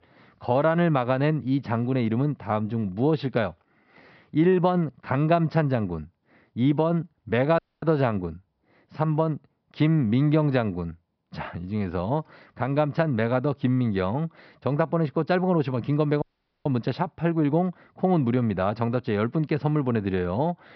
거란을 막아낸 이 장군의 이름은 다음 중 무엇일까요? 1번 강감찬 장군. 2번 매가더 장군. 3번 김민경 장군. 자, 이 중에서. 강감찬 메가더 김민경. 정답 보내시고 짧은 걸로 오시면 긴건백원 문자샵8910 콩은 무료입니다. 정답자 10분께 선물 보내드려요.